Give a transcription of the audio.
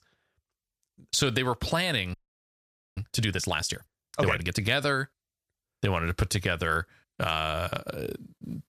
So, they were planning to do this last year. They okay. wanted to get together. They wanted to put together